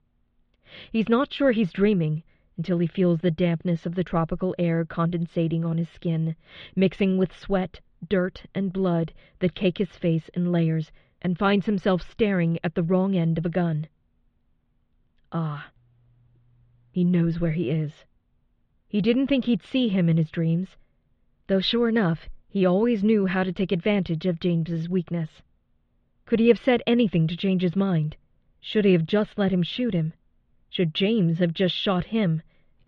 He's not sure he's dreaming until he feels the dampness of the tropical air condensating on his skin, mixing with sweat, dirt, and blood that cake his face in layers, and finds himself staring at the wrong end of a gun ah he knows where he is he didn't think he'd see him in his dreams though sure enough he always knew how to take advantage of james's weakness could he have said anything to change his mind should he have just let him shoot him should james have just shot him